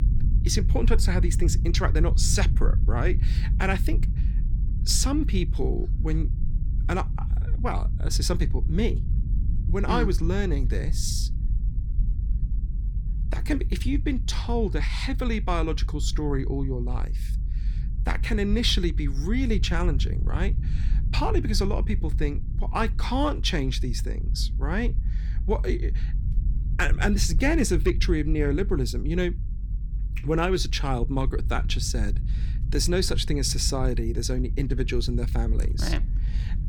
it's important to understand how these things interact they're not separate right and i think some people when and i well so some people me when mm. i was learning this that can be, if you've been told a heavily biological story all your life, that can initially be really challenging, right? Partly because a lot of people think, well, I can't change these things, right? What and this again is a victory of neoliberalism. You know, when I was a child, Margaret Thatcher said, There's no such thing as society, there's only individuals and their families.